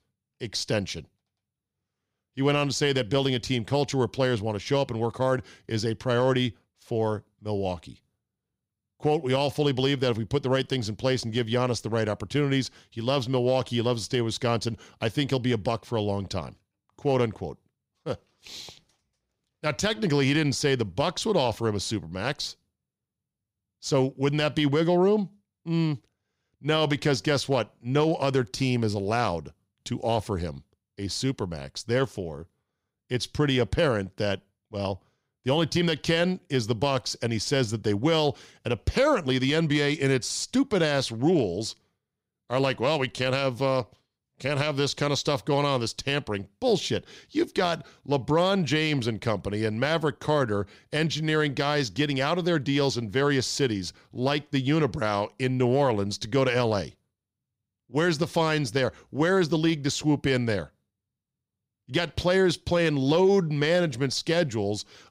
extension. He went on to say that building a team culture where players want to show up and work hard is a priority for Milwaukee. Quote, We all fully believe that if we put the right things in place and give Giannis the right opportunities, he loves Milwaukee, he loves the state of Wisconsin. I think he'll be a buck for a long time. Quote, unquote. now technically he didn't say the bucks would offer him a supermax so wouldn't that be wiggle room mm, no because guess what no other team is allowed to offer him a supermax therefore it's pretty apparent that well the only team that can is the bucks and he says that they will and apparently the nba in its stupid-ass rules are like well we can't have uh can't have this kind of stuff going on, this tampering bullshit. You've got LeBron James and company and Maverick Carter engineering guys getting out of their deals in various cities like the Unibrow in New Orleans to go to LA. Where's the fines there? Where is the league to swoop in there? You got players playing load management schedules